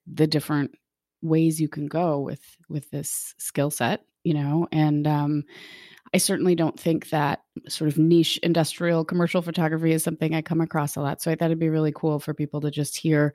the different ways you can go with with this skill set you know and um, i certainly don't think that sort of niche industrial commercial photography is something i come across a lot so i thought it'd be really cool for people to just hear